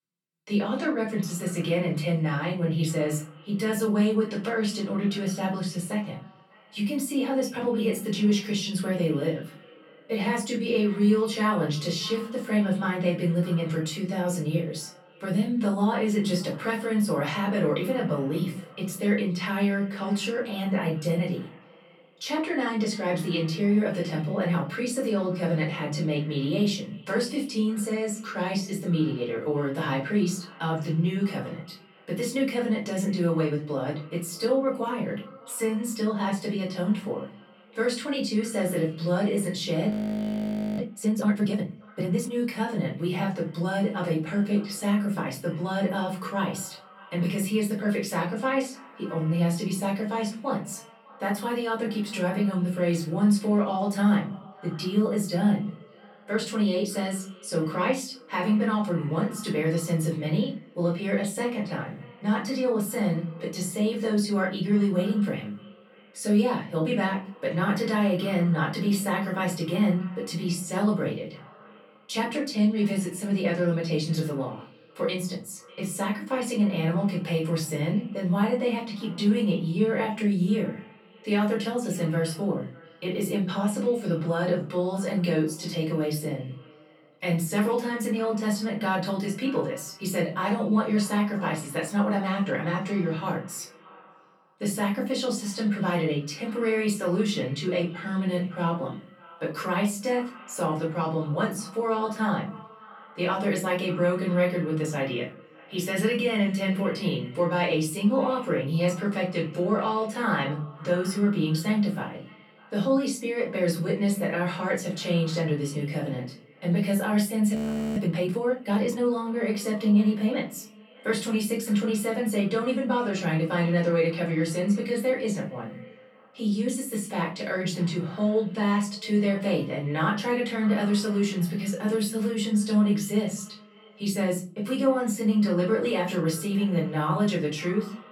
the author references this again in 10:9 when he says he does away with the first in order to establish the second you can see how this probably hits the jewish christians where they live it has to be a real challenge to shift the frame of mind they've been living in for 2,000 years. For them, the law isn't just a preference or a habit or even a belief, it's their entire culture and identity. Chapter 9 describes the interior of the temple and how priests of the Old Covenant had to make mediation. Verse 15 says Christ is the mediator, or the high priest, of the New Covenant. But this New Covenant doesn't do away with blood, it's still required. Sin still has to be atoned for. Verse 22 says that if blood isn't shed, sins aren't forgiven. But in this new covenant, we have the blood of a perfect sacrifice, the blood of Christ. And because he is the perfect sacrifice, he only has to be sacrificed once. That's why the author keeps driving home the phrase once for all time. The deal is done. Verse 28 says So Christ, having been offered once to bear the sins of many, will appear a second time, not to deal with sin, but to save those who are eagerly waiting for him. So, yeah, he'll be back, but not to die again, not to be sacrificed again, but to be celebrated. Chapter 10 revisits some of the other limitations of the law. For instance, if sacrificing an animal could pay for sin, then why did they have to keep doing it year after year? The author tells us in verse 4 it is impossible for the blood of bulls and goats to take away sin. And several times in the Old Testament, God told his people this. He said, I don't want your sacrifices. That's not what I'm after. I'm after your hearts. The sacrificial system provided a temporary solution to a permanent problem, but Christ's death solved the problem once for all time. The author is like a broken record with this idea. He says it again in 10:14, "For by a single offering he has perfected for all time those who are being sanctified." The Holy Spirit bears witness that our hearts have changed under this new covenant, and because our sins have been paid for, God is no longer accepting any payments. Verse 26 and 27 say, Don't even bother trying to find another way to cover your sins because there isn't one. He uses this fact to urge them to hold fast to their faith and not try to turn to other solutions because other solutions don't exist. He says, If we go on sinning deliberately after receiving the knowledge of the truth,